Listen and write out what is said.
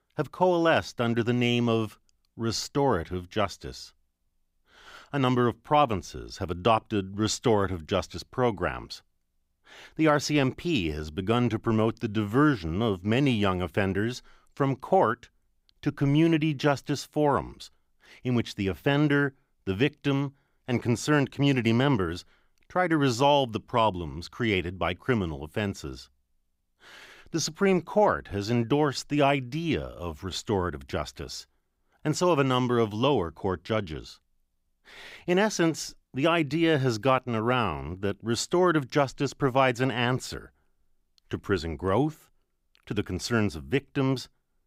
have coalesced under the name of restorative justice. A number of provinces have adopted restorative justice programs. The RCMP has begun to promote the diversion of many young offenders from court to community justice forums, in which the offender, the victim, and concerned community members try to resolve the problems created by criminal offenses. The Supreme Court has endorsed the idea of restorative justice, and so have a number of lower court judges. In essence, the idea has gotten around that restorative justice provides an answer to prison growth, to the concerns of victims,